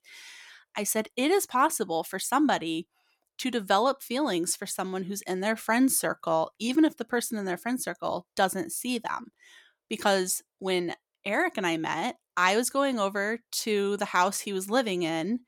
I said, It is possible for somebody to develop feelings for someone who's in their friend circle, even if the person in their friend circle doesn't see them. Because when Eric and I met, I was going over to the house he was living in